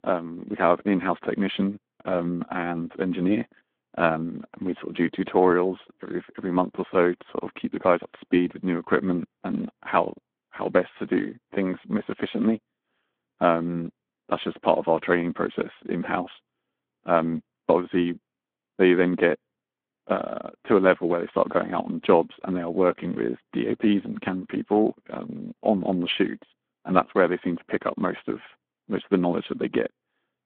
Um, we have an in-house technician um, and engineer, um, and we sort of do tutorials every, every month or so to sort of keep the guys up to speed with new equipment and how how best to do things most efficiently. Um, that's just part of our training process in-house. Um, but obviously, they then get uh, to a level where they start going out on jobs and they are working with DOPs and camera people um, on on the shoots, and that's where they seem to pick up most of. Most of the knowledge that they get,